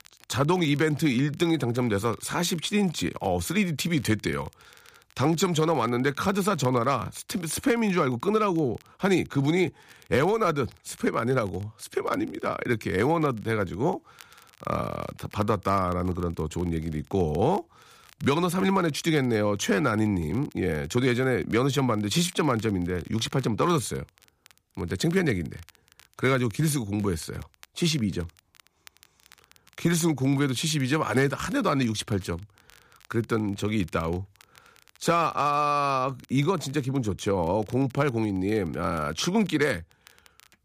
자동 이벤트 1등이 당첨돼서 47인치, 어, 3D TV 됐대요. 당첨 전화 왔는데 카드사 전화라 스팸, 스팸인 줄 알고 끊으라고 하니 그분이 애원하듯 스팸 아니라고. 스팸 아닙니다. 이렇게 애원하듯 해가지고. 아, 다 받았다라는 그런 또 좋은 얘기도 있고, 면명 3일 만에 취득했네요최난희님 예. 저도 예전에 면허 시험 봤는데 70점 만점인데 68점 떨어졌어요. 뭐, 진짜 피한 얘기인데. 그래가지고 길을 쓰고 공부했어요. 72점. 길을 쓰고 공부해도 72점. 안 해도, 한 해도 안 해도 68점. 그랬던 적이 있다우 자, 아, 이거 진짜 기분 좋죠. 0802님. 아, 출근길에